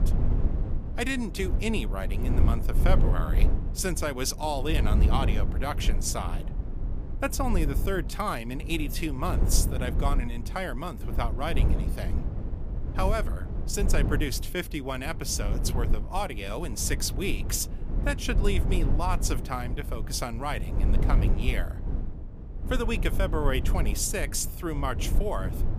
I didn't do any writing in the month of February, since I was all in on the audio production side. That's only the third time in 82 months that I've gone an entire month without writing anything. However, since I produced 51 episodes worth of audio in six weeks, that should leave me lots of time to focus on writing in the coming year. For the week of February 26th through March 4th,